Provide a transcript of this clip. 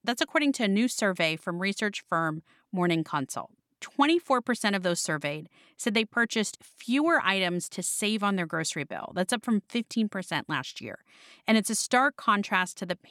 That's according to a new survey from research firm Morning Consult. 24% of those surveyed said they purchased fewer items to save on their grocery bill. That's up from 15% last year. And it's a stark contrast to the